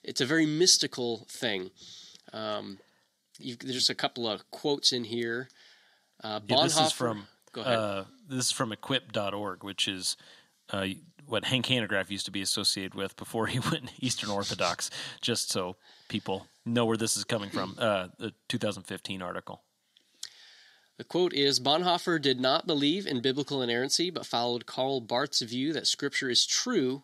it's a very mystical thing. Um, you've, there's a couple of quotes in here. Uh, yeah, this, is from, go ahead. Uh, this is from equip.org, which is uh, what Hank Hanograph used to be associated with before he went Eastern Orthodox, just so people know where this is coming from. Uh, the 2015 article. The quote is Bonhoeffer did not believe in biblical inerrancy, but followed Karl Barth's view that scripture is true